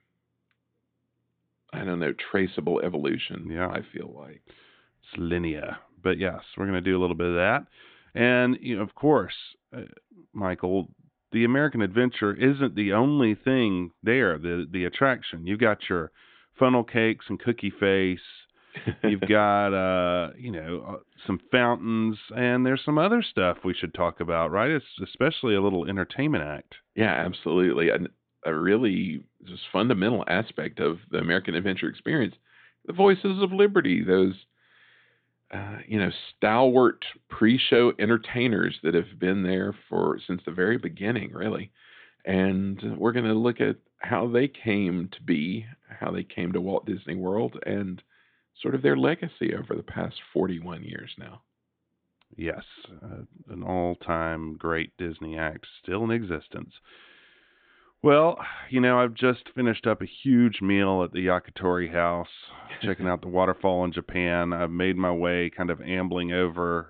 I don't know traceable evolution. Yeah, I feel like it's linear. But yes, we're going to do a little bit of that. And you know, of course, uh, Michael, the American Adventure isn't the only thing there. The the attraction you've got your funnel cakes and cookie face. You've got, uh, you know, some fountains, and there's some other stuff we should talk about, right? It's especially a little entertainment act. Yeah, absolutely. A, a really just fundamental aspect of the American Adventure experience the Voices of Liberty, those, uh, you know, stalwart pre show entertainers that have been there for since the very beginning, really. And we're going to look at how they came to be, how they came to Walt Disney World, and sort of their legacy over the past 41 years now. Yes, uh, an all-time great Disney act still in existence. Well, you know, I've just finished up a huge meal at the Yakitori House, checking out the waterfall in Japan. I've made my way kind of ambling over